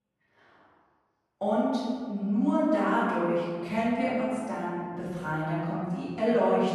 und nur dadurch können wir uns dann befreien. Dann kommt die